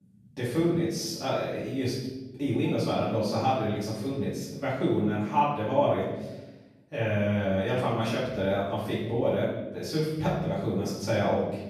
det funnits just i Windows-världen då så hade det liksom funnits. Versionen hade varit. Eh, I alla fall när man köpte det, att man fick både surfplatte-versionen så att säga och